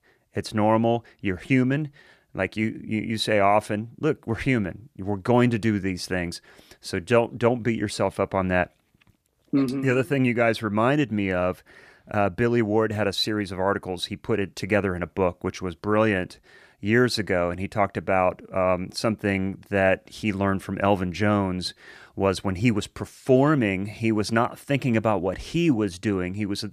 It's normal. You're human. Like you you, you say often, look, we're human. We're going to do these things. So don't don't beat yourself up on that. Mm-hmm. The other thing you guys reminded me of, Uh, Billy Ward had a series of articles. He put it together in a book, which was brilliant years ago. And he talked about um, something that he learned from Elvin Jones was when he was performing, he was not thinking about what he was doing. He was,